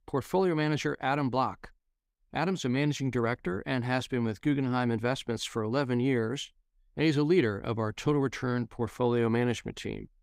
portfolio manager Adam Block. Adam's a managing director and has been with Guggenheim Investments for 11 years, and he's a leader of our Total Return Portfolio Management team.